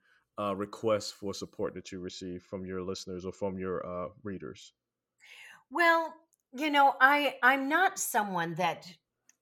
uh, request for support that you receive from your listeners or from your uh, readers? Well, you know, I I'm not someone that